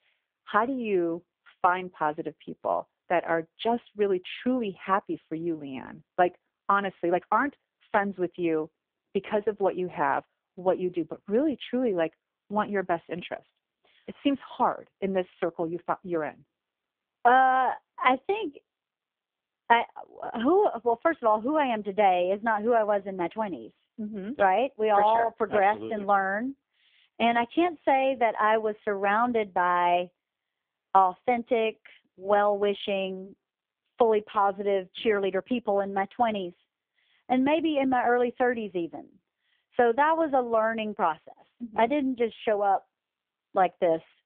How do you? find positive people that are just really truly happy for you Leanne like honestly like aren't friends with you because of what you have what you do but really truly like want your best interest it seems hard in this circle you you're in uh i think i who well first of all who i am today is not who i was in my 20s mm-hmm. yeah, right we all sure. progress Absolutely. and learn and i can't say that i was surrounded by Authentic, well wishing, fully positive cheerleader people in my 20s and maybe in my early 30s, even. So that was a learning process. Mm-hmm. I didn't just show up like this.